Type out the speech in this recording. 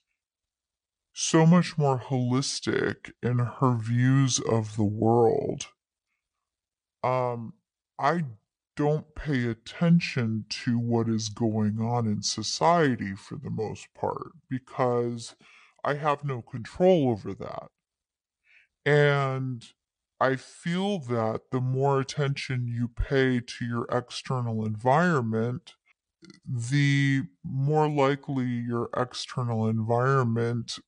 So much more holistic in her views of the world. Um, I don't pay attention to what is going on in society for the most part because I have no control over that. And I feel that the more attention you pay to your external environment, the more likely your external environment